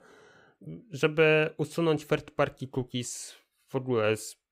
żeby usunąć third party cookies w ogóle z